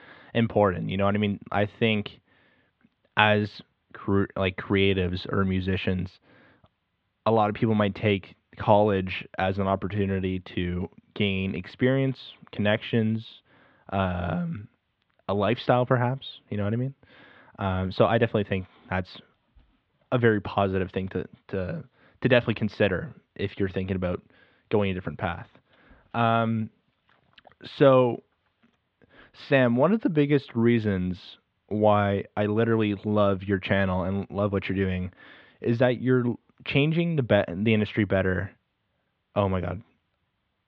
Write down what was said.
important you know what i mean i think as cre- like creatives or musicians a lot of people might take college as an opportunity to gain experience connections um a lifestyle perhaps you know what i mean um so i definitely think that's a very positive thing to, to, to definitely consider if you're thinking about going a different path. Um, so, Sam, one of the biggest reasons why I literally love your channel and love what you're doing is that you're changing the bet the industry better. Oh my God,